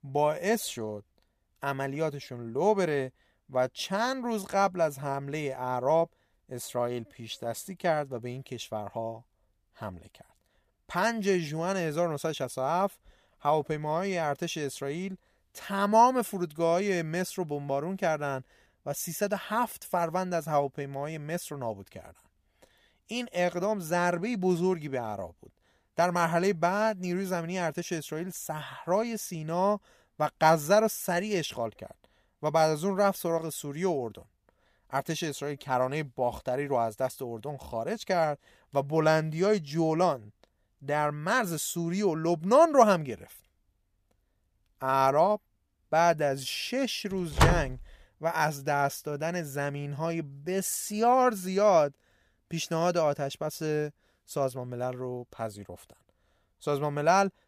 باعث شد عملیاتشون لو بره و چند روز قبل از حمله عرب اسرائیل پیش دستی کرد و به این کشورها حمله کرد 5 جوان 1967 هواپیماهای ارتش اسرائیل تمام فرودگاه مصر را بمبارون کردند و 307 فروند از هواپیماهای مصر رو نابود کردند. این اقدام ضربه بزرگی به عراق بود در مرحله بعد نیروی زمینی ارتش اسرائیل صحرای سینا و غزه را سریع اشغال کرد و بعد از اون رفت سراغ سوریه و اردن ارتش اسرائیل کرانه باختری رو از دست اردن خارج کرد و بلندی های جولان در مرز سوری و لبنان رو هم گرفت عرب بعد از شش روز جنگ و از دست دادن زمین های بسیار زیاد پیشنهاد آتشبس سازمان ملل رو پذیرفتند سازمان ملل